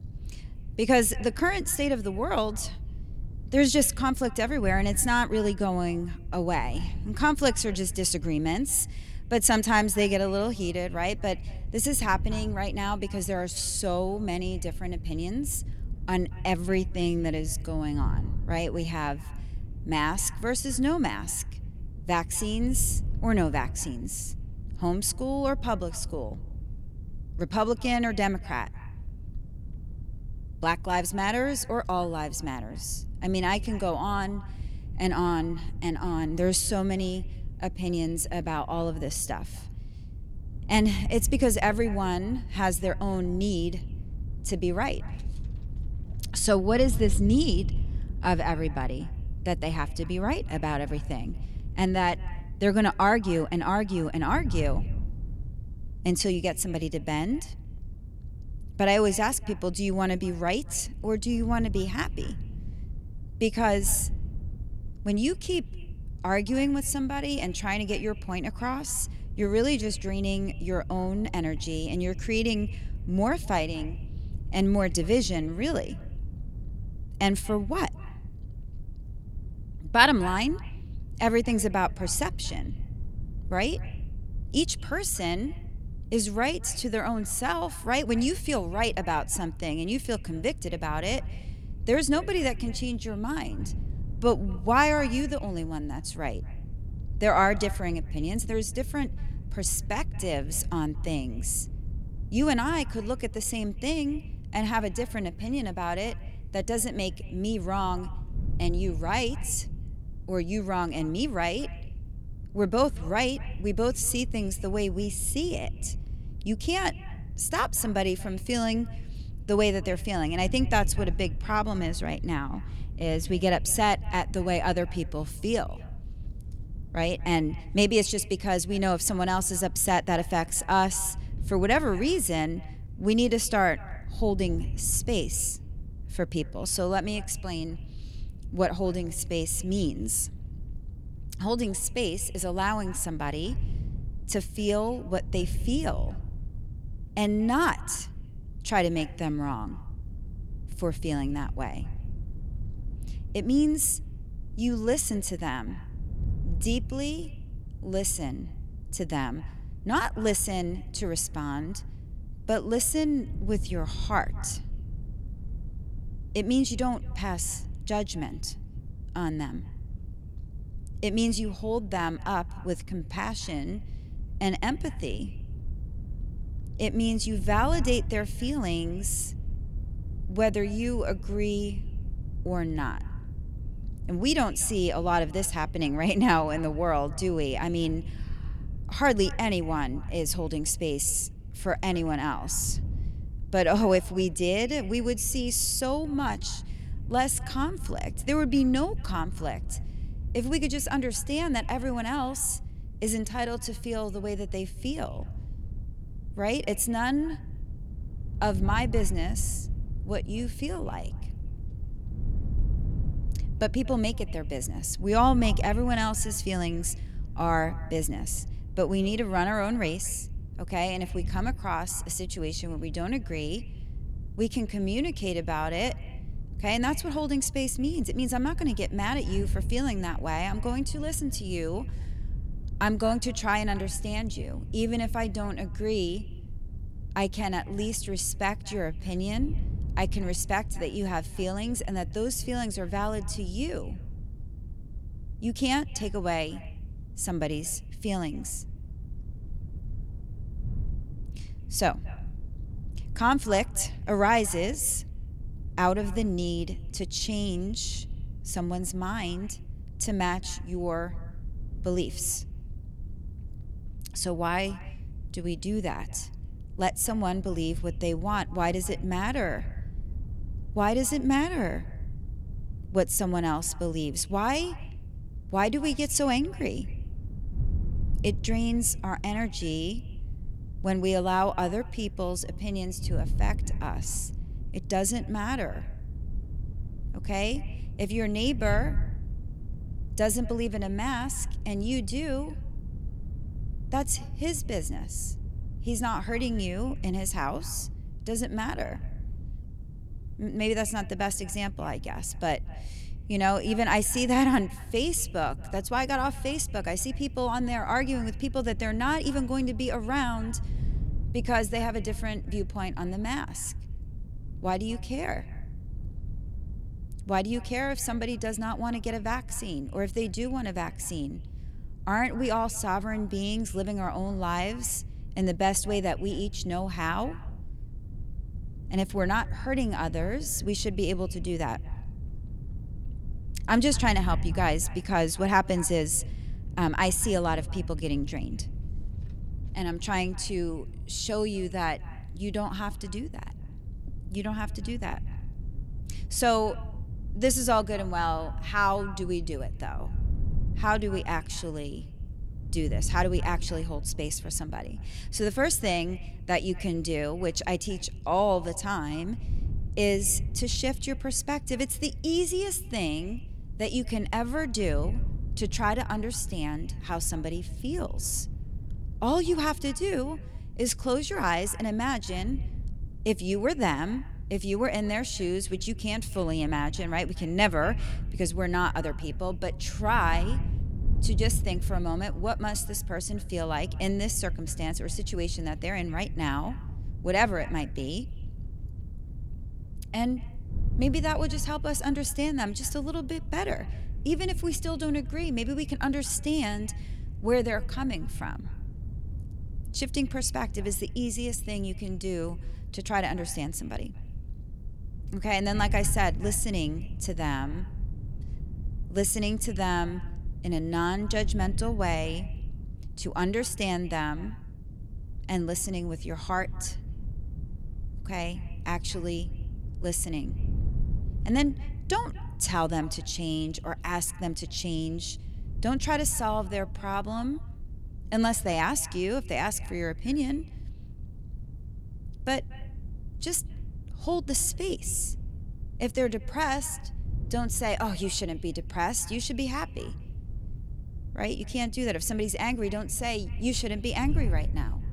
Because the current state of the world, there's just conflict everywhere, and it's not really going away. And conflicts are just disagreements, but sometimes they get a little heated, right? But this is happening right now because there are so many different opinions on everything that is going on, right? We have mask versus no mask, vaccines or no vaccines, homeschool or public school, Republican or Democrat. Black Lives Matters or All Lives Matters. I mean, I can go on and on and on. There's so many opinions about all of this stuff. And it's because everyone has their own need to be right. So, what is this need of everybody that they have to be right about everything and that they're going to argue and argue and argue until you get somebody to bend? But I always ask people, do you want to be right or do you want to be happy? Because when you keep arguing with somebody and trying to get your point across, you're really just draining your own energy and you're creating more fighting and more division, really. And for what? Bottom line, everything's about perception, right? Each person. Is right to their own self, right? When you feel right about something and you feel convicted about it, there's nobody that can change your mind. But why are you the only one that's right? There are differing opinions, there's different perspectives on things. You and I could look at the same thing and have a different opinion about it that doesn't make me wrong and you right, or you wrong and me right. We're both right, we both see things the way we see it. You can't stop somebody from feeling the way that they're feeling. And I think that's what a big problem is right now is we get upset at the way other people feel. Right? And maybe it's just because we know if someone else is upset that affects us for whatever reason, we need to start holding space for people. So let me explain what holding space means. Holding space is allowing somebody to feel what they feel. And not try to make them wrong for feeling that way. It means you listen to them, deeply listen to them, not listen to respond, but listen with your heart. It means you don't pass judgment on them, it means you hold them up with compassion and empathy. It means you validate their feelings whether you agree or not. And we don't see a lot of this happening right now in the world, do we? I mean, hardly anyone is holding space for anyone else. But oh, if we did, we would see so much less conflict. There would be no conflict if we could just understand that everyone else is entitled to feel the way that they feel right it's none of my business what you feel like but people make it their business we all make everyone else's feelings our business but we need to run our own race okay and if we come across a situation where we don't agree we can communicate about it okay and that's what holding space means it means i'm not going to get mad at you for feeling that way i'm going to listen to you i'm going to try and understand you even if i don't agree I can at least respect your opinion. I can respect that you have feelings and that those feelings are valid to you. You can't take away somebody's feelings. So, conflict arises out of the need to change someone's mind to match your beliefs. So, why do we do that? let someone believe what they want why does it matter why does it matter what someone else believes why why do we get so angry it drains our energy when we allow other people's opinions to affect us it doesn't matter okay if your neighbor doesn't believe in a mask and you do that's his business He's not hurting you in his house. It doesn't matter. Maybe that's not the best example, I guess, but you know, even I see that on Facebook. That's why I got off Facebook. I see people on there arguing with people that they're not even going to be around because they have a different viewpoint on the mask. Why do you care? Why do you care if somebody does not want to get a vaccine or if they do want a vaccine? Aren't we all sovereign beings living our own lives? In the best way that we each know how. And if we're not hurting others, we should be able to do that. I'm just trying to help you guys because what happens is um, I see a lot of people getting drained. And I'm trying to show you that you don't have to do that. You don't have to do that. So this is all good and well. How do we do it though? How do we actually? Do this? How do we actually hold space for somebody? So, the first thing that you can do, which I teach all the time, is to shift your perspective. It's the easiest thing that you can ever do to try to understand how somebody feels. All you have to do is close your eyes and imagine if you were them, if you were in their shoes, which you can't fully imagine, right? We can never because we're not other people, but try. To just think for a moment, what must this person feel like in this circumstance or situation that they're in right now, whatever it might be? And maybe that will just help us understand them just a little bit better. Even if we still don't agree, maybe we can understand where they're coming from. Shifting perspective is the easiest thing you can do to try to understand somebody. Okay. And then, like I said, listening to them, listening to them. In a non judgmental way to understand them and listening with your heart, okay? Actually listening. And then don't tell them to change or ask them to change. Don't try to solve their problem unless they ask you, if they ask for your opinion. But just hold the space. If they're depressed, don't say, oh, you shouldn't be depressed, you should be happy. Right? You can't do that. If somebody's angry, don't say, You shouldn't be angry right now